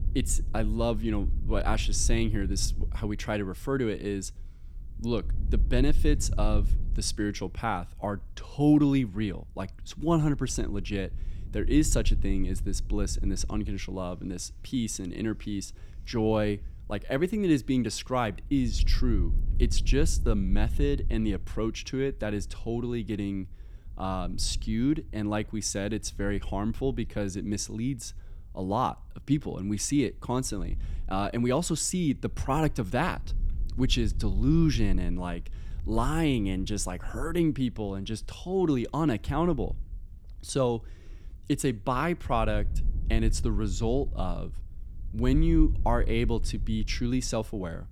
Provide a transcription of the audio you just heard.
it's, I love, you know, what Ash is saying here, this, is how we try to refer to it is look, the benefits of the spiritual path are totally real, like it's 100% legit. There is such a thing as this bliss and this unconditional love and this peace and inner peace, joy. Like everything that is being described is true. It's just the method and the approach to it that is totally getting um, skewed. And like we said, it's very harmful because it misleads a lot of people. And we see it constantly. Uh, and we also see the product of that, which is delusion and like lying and just like hurting people and just totally unaccountable. So, it's a byproduct and it's the result of when you are able to be truly self-aware